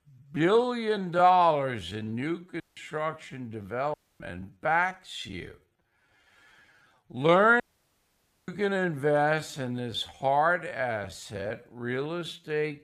billion dollars in new construction development backs you. Learn you can invest in this hard asset real estate